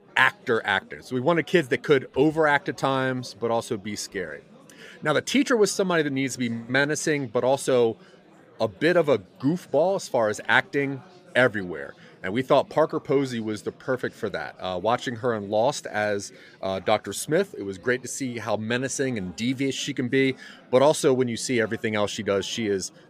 actor actors. So we wanted kids that could overact at times, but also be scary. Now, the teacher was somebody that needs to be menacing, but also a bit of a goofball as far as acting. Everywhere, and we thought Parker Posey was the perfect for that. Uh, watching her in Lost as uh Dr. Smith, it was great to see how menacing and devious she can be. But also, when you see everything else she does, she is